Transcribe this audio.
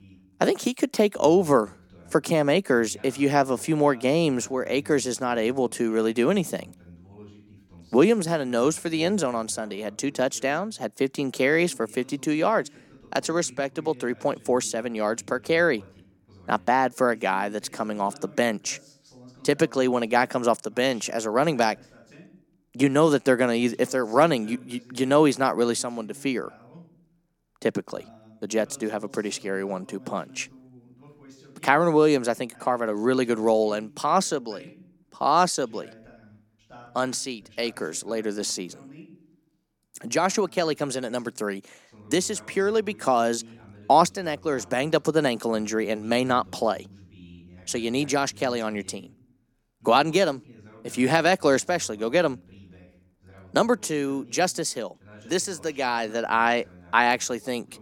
I think he could take over for Cam Akers if you have a few more games where Akers is not able to really do anything. Williams had a nose for the end zone on Sunday. He had two touchdowns. Had 15 carries for 52 yards. That's a respectable 3.47 yards per carry. Not bad for a guy that's coming off the bench. Typically, when a guy comes off the bench as a running back, you know that they're going to, if they're running, you, you you know he's not really someone to fear. Typically, the Jets do have a pretty scary one 2 punch. But Kyron Williams, I think, carved out a really good role and possibly, possibly unseat Akers later this season. Joshua Kelly comes in at number three. This is purely because Austin Eckler is banged up with an ankle injury and may not play. So you need Josh Kelly on your team go out and get him if you have eckler especially go get him number two justice hill this is the guy that i i actually think